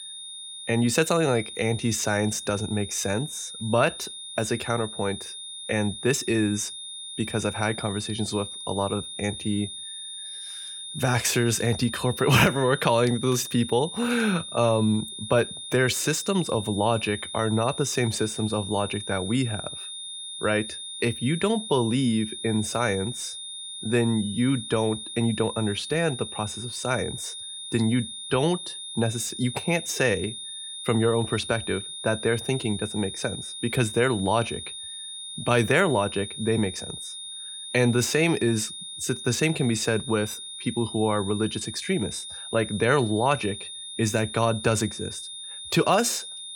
and you said something like anti-science doesn't make sense, but as a counterpoint, and this is because I've had conversations with a lot of anti vaxers anti-corporate whatever we're calling those people um, but their systems of logic are not the same systems of logic that we have right if you don't believe in science then you don't and you don't understand the process of science then you don't necess- you can't say from your own perspective that their thinking doesn't make sense because their logic by their logic they make sense and the same is The same can be said with people who are religious extremists. Like their logic is that God does exist. To us,